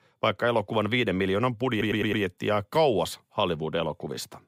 vaikka elokuvan viiden miljoonan budjettia kauas Hollywood-elokuvista.